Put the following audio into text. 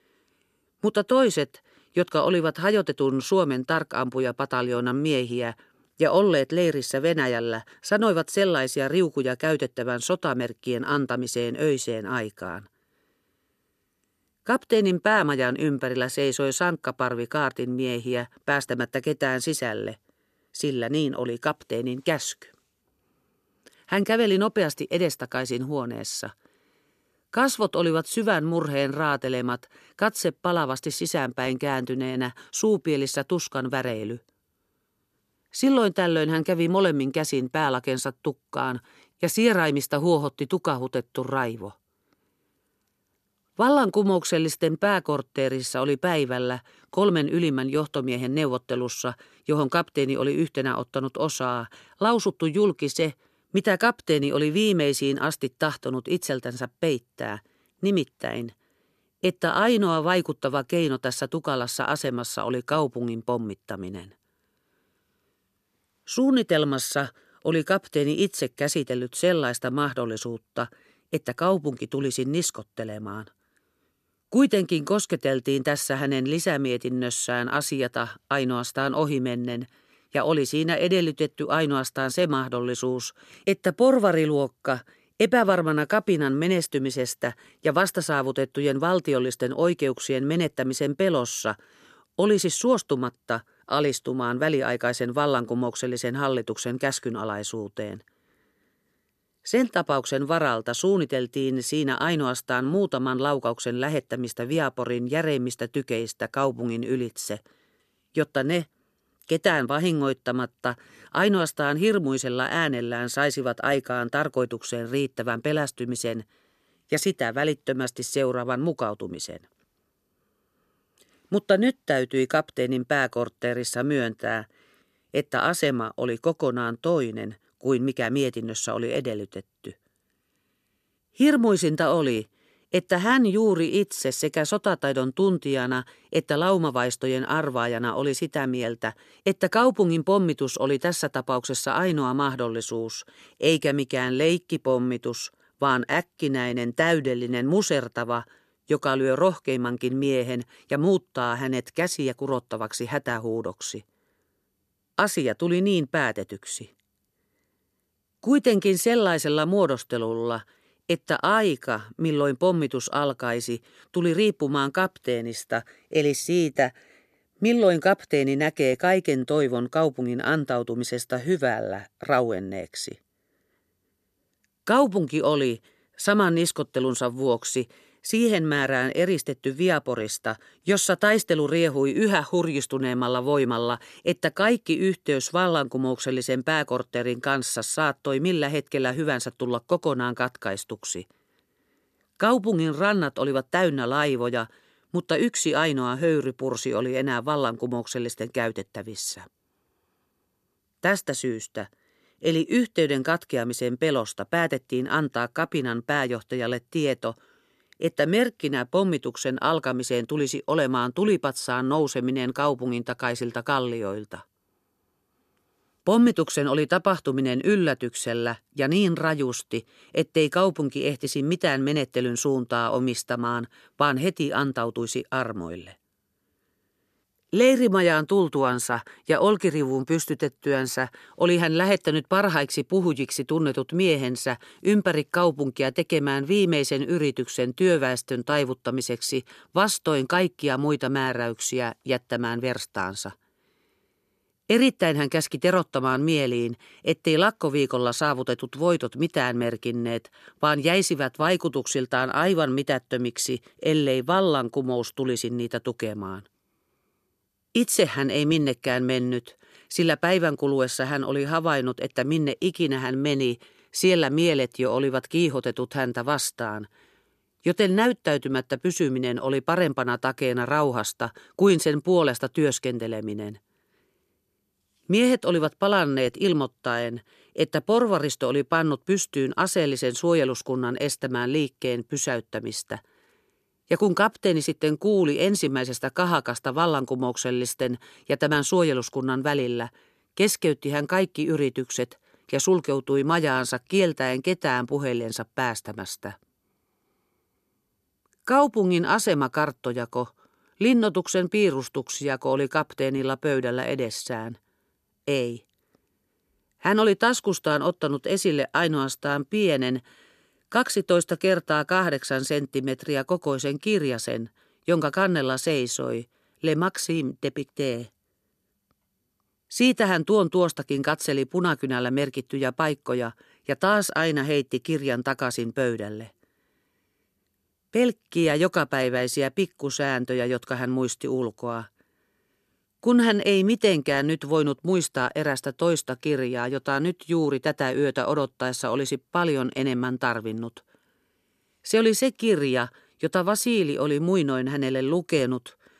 Mutta toiset, jotka olivat hajotetun Suomen pataljoonan miehiä ja olleet leirissä Venäjällä, sanoivat sellaisia riukuja käytettävän sotamerkkien antamiseen öiseen aikaan. Kapteenin päämajan ympärillä seisoi sankkaparvi kaartin miehiä päästämättä ketään sisälle sillä niin oli kapteenin käsky. Hän käveli nopeasti edestakaisin huoneessa. Kasvot olivat syvän murheen raatelemat, katse palavasti sisäänpäin kääntyneenä, suupielissä tuskan väreily. Silloin tällöin hän kävi molemmin käsin päälakensa tukkaan ja sieraimista huohotti tukahutettu raivo. Vallankumouksellisten pääkortteerissa oli päivällä kolmen ylimmän johtomiehen neuvottelussa, johon kapteeni oli yhtenä ottanut osaa, lausuttu julki se, mitä kapteeni oli viimeisiin asti tahtonut itseltänsä peittää, nimittäin, että ainoa vaikuttava keino tässä tukalassa asemassa oli kaupungin pommittaminen. Suunnitelmassa oli kapteeni itse käsitellyt sellaista mahdollisuutta, että kaupunki tulisi niskottelemaan. Kuitenkin kosketeltiin tässä hänen lisämietinnössään asiata ainoastaan ohimennen, ja oli siinä edellytetty ainoastaan se mahdollisuus, että porvariluokka epävarmana kapinan menestymisestä ja vastasaavutettujen valtiollisten oikeuksien menettämisen pelossa olisi suostumatta alistumaan väliaikaisen vallankumouksellisen hallituksen käskynalaisuuteen. Sen tapauksen varalta suunniteltiin siinä ainoastaan muutaman laukauksen lähettämistä Viaporin järeimmistä tykeistä kaupungin ylitse, jotta ne, ketään vahingoittamatta, ainoastaan hirmuisella äänellään saisivat aikaan tarkoitukseen riittävän pelästymisen ja sitä välittömästi seuraavan mukautumisen. Mutta nyt täytyi kapteenin pääkortteerissa myöntää, että asema oli kokonaan toinen – kuin mikä mietinnössä oli edellytetty. Hirmuisinta oli, että hän juuri itse sekä sotataidon tuntijana että laumavaistojen arvaajana oli sitä mieltä, että kaupungin pommitus oli tässä tapauksessa ainoa mahdollisuus, eikä mikään leikkipommitus, vaan äkkinäinen, täydellinen, musertava, joka lyö rohkeimmankin miehen ja muuttaa hänet käsiä kurottavaksi hätähuudoksi. Asia tuli niin päätetyksi. Kuitenkin sellaisella muodostelulla että aika milloin pommitus alkaisi tuli riippumaan kapteenista eli siitä milloin kapteeni näkee kaiken toivon kaupungin antautumisesta hyvällä rauenneeksi kaupunki oli saman niskottelunsa vuoksi Siihen määrään eristetty Viaporista, jossa taistelu riehui yhä hurjistuneemmalla voimalla, että kaikki yhteys vallankumouksellisen pääkortteerin kanssa saattoi millä hetkellä hyvänsä tulla kokonaan katkaistuksi. Kaupungin rannat olivat täynnä laivoja, mutta yksi ainoa höyrypursi oli enää vallankumouksellisten käytettävissä. Tästä syystä, eli yhteyden katkeamisen pelosta, päätettiin antaa kapinan pääjohtajalle tieto, että merkkinä pommituksen alkamiseen tulisi olemaan tulipatsaan nouseminen kaupungin takaisilta kallioilta. Pommituksen oli tapahtuminen yllätyksellä ja niin rajusti, ettei kaupunki ehtisi mitään menettelyn suuntaa omistamaan, vaan heti antautuisi armoille. Leirimajaan tultuansa ja olkirivuun pystytettyänsä oli hän lähettänyt parhaiksi puhujiksi tunnetut miehensä ympäri kaupunkia tekemään viimeisen yrityksen työväestön taivuttamiseksi vastoin kaikkia muita määräyksiä jättämään verstaansa. Erittäin hän käski terottamaan mieliin, ettei lakkoviikolla saavutetut voitot mitään merkinneet, vaan jäisivät vaikutuksiltaan aivan mitättömiksi, ellei vallankumous tulisi niitä tukemaan. Itse hän ei minnekään mennyt, sillä päivän kuluessa hän oli havainnut, että minne ikinä hän meni, siellä mielet jo olivat kiihotetut häntä vastaan, joten näyttäytymättä pysyminen oli parempana takeena rauhasta kuin sen puolesta työskenteleminen. Miehet olivat palanneet ilmoittaen, että porvaristo oli pannut pystyyn aseellisen suojeluskunnan estämään liikkeen pysäyttämistä ja kun kapteeni sitten kuuli ensimmäisestä kahakasta vallankumouksellisten ja tämän suojeluskunnan välillä, keskeytti hän kaikki yritykset ja sulkeutui majaansa kieltäen ketään puheillensa päästämästä. Kaupungin asemakarttojako, linnotuksen piirustuksijako oli kapteenilla pöydällä edessään. Ei. Hän oli taskustaan ottanut esille ainoastaan pienen, 12 kertaa 8 senttimetriä kokoisen kirjasen, jonka kannella seisoi, Le Maxime de Siitä hän tuon tuostakin katseli punakynällä merkittyjä paikkoja ja taas aina heitti kirjan takaisin pöydälle. Pelkkiä jokapäiväisiä pikkusääntöjä, jotka hän muisti ulkoa. Kun hän ei mitenkään nyt voinut muistaa erästä toista kirjaa, jota nyt juuri tätä yötä odottaessa olisi paljon enemmän tarvinnut. Se oli se kirja, jota Vasiili oli muinoin hänelle lukenut,